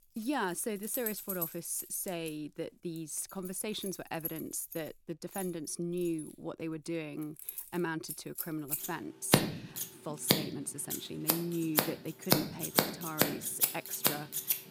Yeah. So the Serious Fraud Office say that these conversations were evidence that the defendants knew what they were doing amounted to a criminal offence, false statements, essentially. And they knew that they couldn't pay the Qatari's extra